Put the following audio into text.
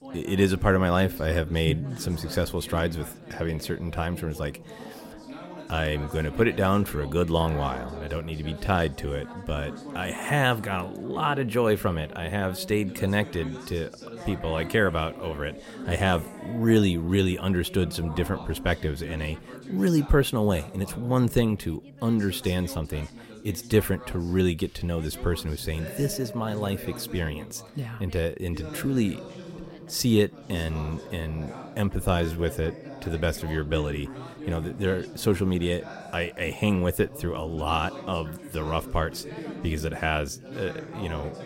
it is a part of my life. I have made mm. some successful strides with having certain times where it's like I'm going to put it down for a good long while, and I don't need to be tied to it. But I have got a lot of joy from it. I have stayed connected to people I care about over it. I have really, really understood some different perspectives in a really personal way. And it's one thing to understand something; it's different to really get to know this person who's saying this is my life experience, yeah, and to and to truly see it and and empathize with it to the best of your ability you know their social media i i hang with it through a lot of the rough parts because it has uh, you know